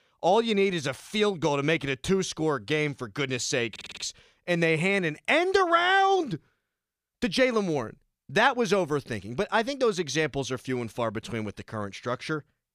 All you need is a field goal to make it a two score game, for goodness sakes. And they hand an end around to Jalen Warren. That was overthinking. But I think those examples are few and far between with the current structure.